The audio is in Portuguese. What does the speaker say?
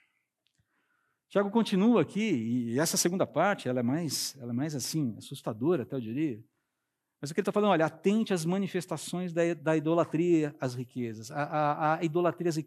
Tiago continua aqui, e essa segunda parte ela é mais, ela é mais assim, assustadora, até eu diria. Mas o que ele está falando: olha, atente às manifestações da, da idolatria às riquezas. A, a, a idolatria às